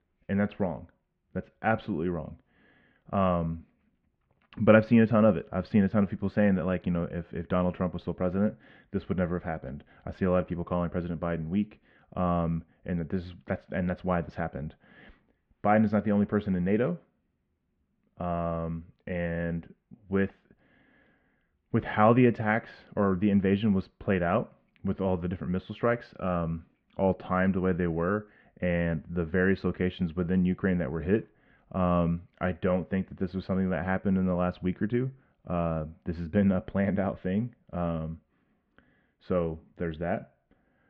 And that's wrong. That's absolutely wrong. Um but I've seen a ton of it. I've seen a ton of people saying that, like, you know, if, if Donald Trump was still president, this would never have happened. I see a lot of people calling President Biden weak. Um, and that this is that's and that's why this happened. Biden is not the only person in NATO. Um, and with with how the attacks or the invasion was played out with all the different missile strikes, um, all timed the way they were, and the various locations within Ukraine that were hit. Um, I don't think that this was something that happened in the last week or two. Uh this has been a planned out thing. Um so there's that.